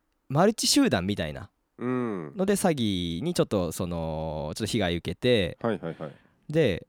マルチ集団みたいなので詐欺にちょっと,そのちょっと被害受けて、うん、で